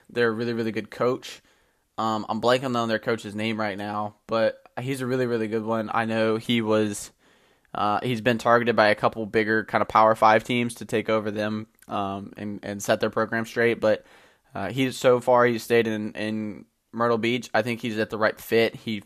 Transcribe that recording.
they're a really, really good coach. Um, I'm blanking on their coach's name right now, but he's a really, really good one. I know he was. Uh, he's been targeted by a couple bigger kind of power five teams to take over them. Um, and and set their program straight. But uh, he's so far he's stayed in, in Myrtle Beach. I think he's at the right fit. He